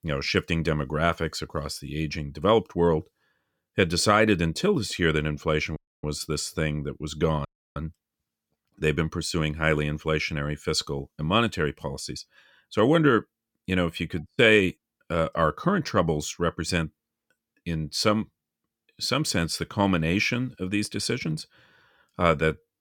know, shifting demographics across the aging developed world had decided until this year that inflation was this thing that was gone they've been pursuing highly inflationary fiscal and monetary policies so i wonder you know if you could say uh, our current troubles represent in some some sense the culmination of these decisions uh, that